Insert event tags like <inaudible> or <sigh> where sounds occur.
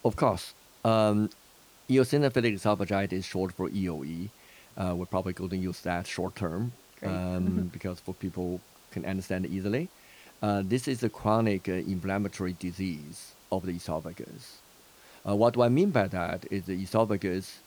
Of course. Um, eosinophilic esophagitis is short for EOE. Uh, We're probably going to use that short term Great. Um, <laughs> because for people can understand it easily. Uh, this is a chronic inflammatory disease of the esophagus. Uh, what do I mean by that is the esophagus